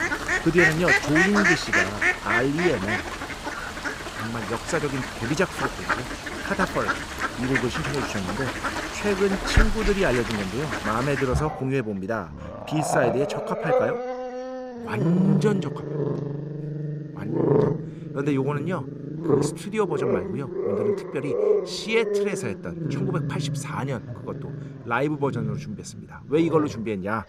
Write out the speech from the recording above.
그 뒤에는요. 조인기 씨가 알리엠의 e. 정말 역사적인 데뷔작수로 곡이죠. 카다펄트 이 곡을 신청해 주셨는데 최근 친구들이 알려준 건데요. 마음에 들어서 공유해 봅니다. 비사이드에 적합할까요? 완전 적합합니다. 완전 그런데 요거는요. 그 스튜디오 버전 말고요. 오늘은 특별히 시애틀에서 했던 1984년 그것도 라이브 버전으로 준비했습니다. 왜 이걸로 준비했냐?